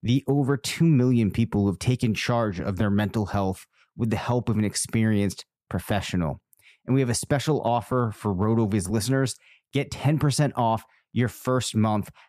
The over two million people who've taken charge of their mental health with the help of an experienced professional. And we have a special offer for Rotoviz listeners. Get 10% off your first month